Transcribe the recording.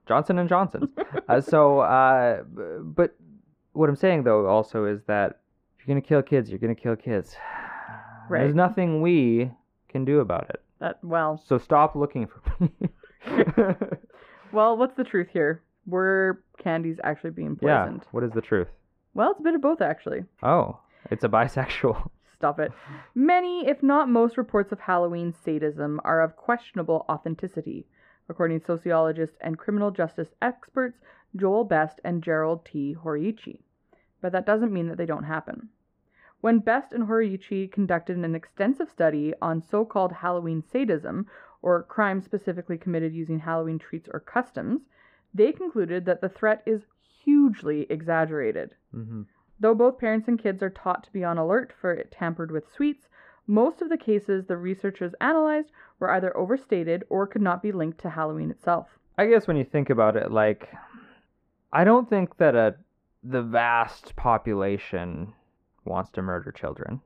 Johnson and Johnsons. uh, so, uh, but what I'm saying though also is that if you're going to kill kids, you're going to kill kids. Right. There's nothing we can do about it. That, well, so stop looking for me. well, what's the truth here? Were candies actually being poisoned? Yeah. What is the truth? Well, it's a bit of both, actually. Oh, it's a bisexual. Stop it. Many, if not most, reports of Halloween sadism are of questionable authenticity, according to sociologists and criminal justice experts Joel Best and Gerald T. horiichi But that doesn't mean that they don't happen. When Best and Horiyichi conducted an extensive study on so called Halloween sadism, or crimes specifically committed using Halloween treats or customs, they concluded that the threat is hugely exaggerated. Mm-hmm. Though both parents and kids are taught to be on alert for it tampered with sweets, most of the cases the researchers analyzed were either overstated or could not be linked to Halloween itself. I guess when you think about it, like, I don't think that a the vast population. Wants to murder children,